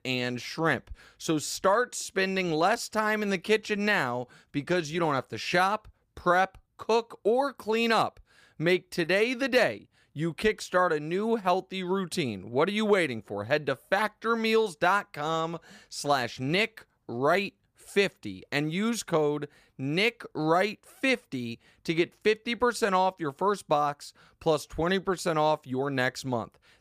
and shrimp so start spending less time in the kitchen now because you don't have to shop prep cook or clean up make today the day you kickstart a new healthy routine what are you waiting for head to factormeals.com slash nick right 50 and use code Nick Wright 50 to get 50% off your first box plus 20% off your next month.